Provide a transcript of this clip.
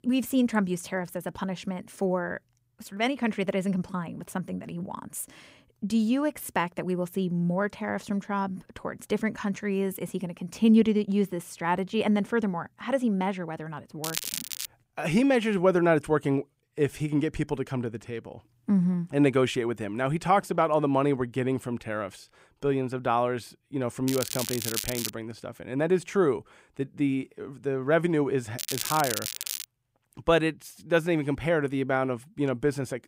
We've seen Trump use tariffs as a punishment for sort of any country that isn't complying with something that he wants. Do you expect that we will see more tariffs from Trump towards different countries? Is he going to continue to use this strategy? And then furthermore, how does he measure whether or not it's working? He measures whether or not it's working if he can get people to come to the table mm-hmm. and negotiate with him. Now he talks about all the money we're getting from tariffs, billions of dollars, you know, from u s. companies that are paying to bring this stuff in. And that is true that the the revenue is is higher but it doesn't even compare to the amount of you know, business that,